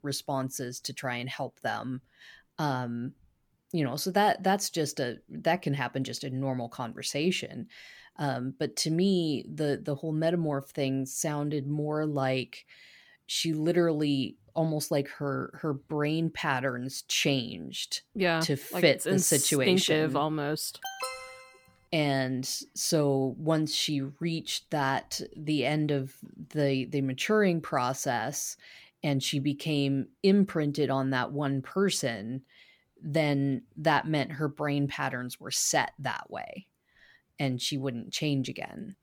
responses to try and help them. Um, you know, so that that's just a that can happen just in normal conversation. Um, but to me, the the whole metamorph thing sounded more like she literally Almost like her her brain patterns changed yeah to fit like the ins- situation almost. And so once she reached that the end of the the maturing process and she became imprinted on that one person, then that meant her brain patterns were set that way, and she wouldn't change again.